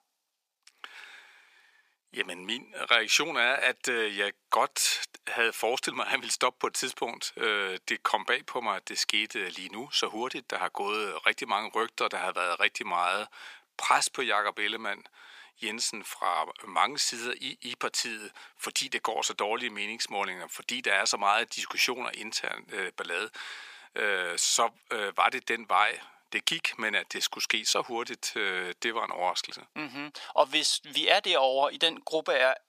Jamen, min reaktion er, at jeg godt havde forestillet mig, at han ville stoppe på et tidspunkt. Det kom bag på mig, at det skete lige nu så hurtigt. Der har gået rigtig mange rygter, der har været rigtig meget pres på Jakob Ellemand. Jensen fra mange sider i, i partiet, fordi det går så dårligt i fordi der er så meget diskussioner internt, øh, ballade. Øh, så øh, var det den vej det gik, men at det skulle ske så hurtigt, øh, det var en overraskelse. Mm-hmm. Og hvis vi er derovre i den gruppe er